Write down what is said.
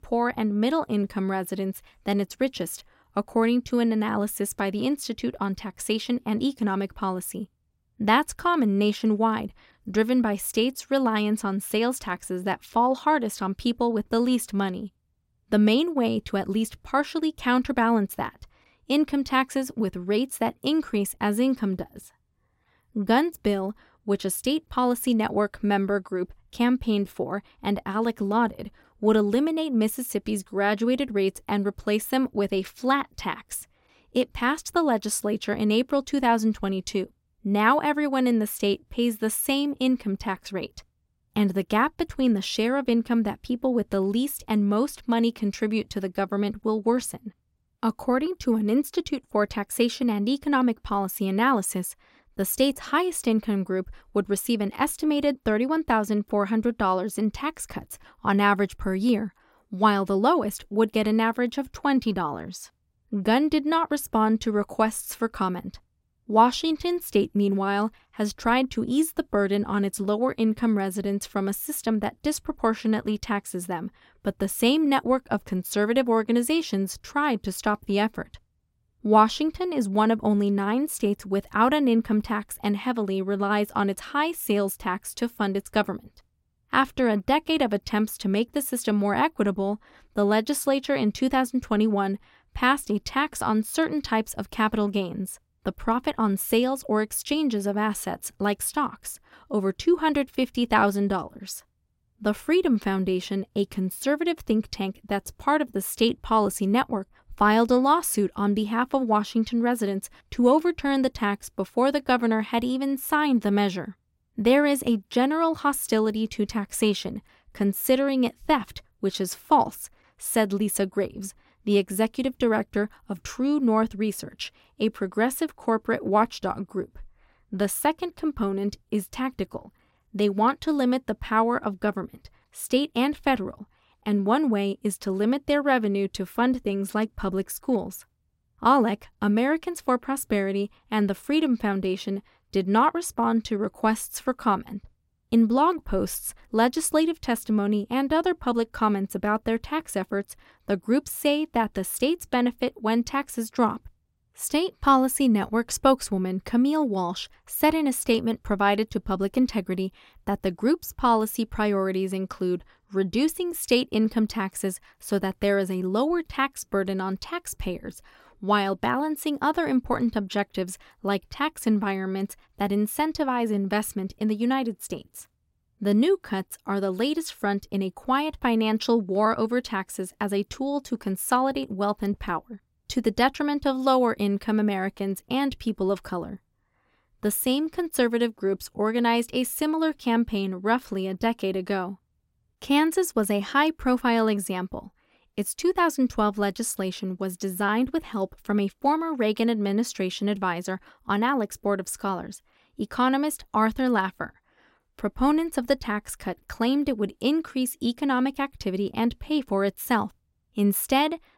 poor and middle-income residents than its richest, according to an analysis by the Institute on Taxation and Economic Policy that's common nationwide driven by states' reliance on sales taxes that fall hardest on people with the least money the main way to at least partially counterbalance that income taxes with rates that increase as income does. gun's bill which a state policy network member group campaigned for and alec lauded would eliminate mississippi's graduated rates and replace them with a flat tax it passed the legislature in april 2022. Now, everyone in the state pays the same income tax rate, and the gap between the share of income that people with the least and most money contribute to the government will worsen. According to an Institute for Taxation and Economic Policy Analysis, the state's highest income group would receive an estimated $31,400 in tax cuts on average per year, while the lowest would get an average of $20. Gunn did not respond to requests for comment. Washington state, meanwhile, has tried to ease the burden on its lower income residents from a system that disproportionately taxes them, but the same network of conservative organizations tried to stop the effort. Washington is one of only nine states without an income tax and heavily relies on its high sales tax to fund its government. After a decade of attempts to make the system more equitable, the legislature in 2021 passed a tax on certain types of capital gains the profit on sales or exchanges of assets like stocks over $250,000 the freedom foundation a conservative think tank that's part of the state policy network filed a lawsuit on behalf of washington residents to overturn the tax before the governor had even signed the measure there is a general hostility to taxation considering it theft which is false said lisa graves the executive director of true north research a progressive corporate watchdog group the second component is tactical they want to limit the power of government state and federal and one way is to limit their revenue to fund things like public schools. alec americans for prosperity and the freedom foundation did not respond to requests for comment. In blog posts, legislative testimony, and other public comments about their tax efforts, the groups say that the states benefit when taxes drop. State Policy Network spokeswoman Camille Walsh said in a statement provided to Public Integrity that the group's policy priorities include reducing state income taxes so that there is a lower tax burden on taxpayers. While balancing other important objectives like tax environments that incentivize investment in the United States, the new cuts are the latest front in a quiet financial war over taxes as a tool to consolidate wealth and power, to the detriment of lower income Americans and people of color. The same conservative groups organized a similar campaign roughly a decade ago. Kansas was a high profile example. Its 2012 legislation was designed with help from a former Reagan administration advisor on Alex Board of Scholars, economist Arthur Laffer. Proponents of the tax cut claimed it would increase economic activity and pay for itself. Instead,